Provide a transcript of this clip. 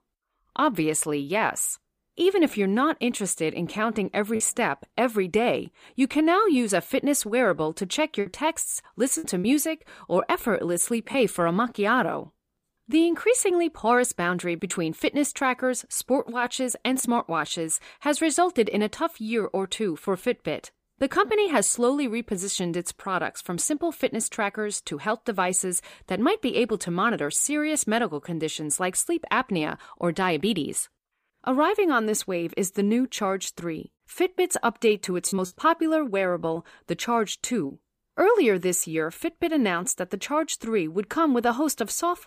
obviously yes even if you're not interested in counting every step every day you can now use a fitness wearable to check your texts listen to music or effortlessly pay for a macchiato the increasingly porous boundary between fitness trackers, sport watches, and smartwatches has resulted in a tough year or two for Fitbit. The company has slowly repositioned its products from simple fitness trackers to health devices that might be able to monitor serious medical conditions like sleep apnea or diabetes. Arriving on this wave is the new Charge 3, Fitbit's update to its most popular wearable, the Charge 2. Earlier this year, Fitbit announced that the Charge 3 would come with a host of